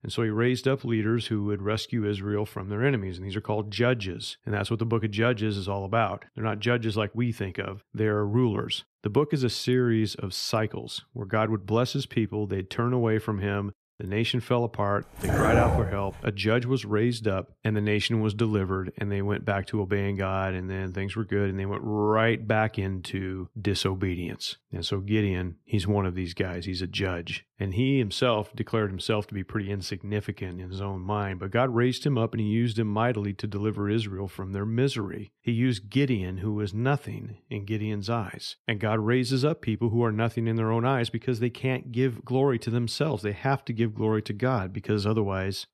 And so he raised up leaders who would rescue Israel from their enemies. And these are called judges. And that's what the book of Judges is all about. They're not judges like we think of, they're rulers. The book is a series of cycles where God would bless his people, they'd turn away from him. The nation fell apart. They cried out for help. A judge was raised up, and the nation was delivered. And they went back to obeying God. And then things were good. And they went right back into disobedience. And so Gideon, he's one of these guys. He's a judge, and he himself declared himself to be pretty insignificant in his own mind. But God raised him up, and He used him mightily to deliver Israel from their misery. He used Gideon, who was nothing in Gideon's eyes. And God raises up people who are nothing in their own eyes because they can't give glory to themselves. They have to give. Glory to God because otherwise,